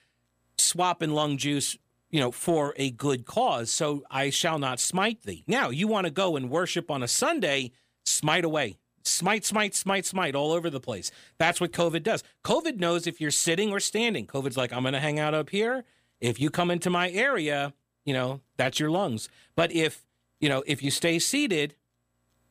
swapping lung juice, you know, for a good cause. So I shall not smite thee. Now you want to go and worship on a Sunday, smite away. Smite, smite, smite, smite all over the place. That's what COVID does. COVID knows if you're sitting or standing. COVID's like, I'm gonna hang out up here. If you come into my area, you know, that's your lungs. But if, you know, if you stay seated.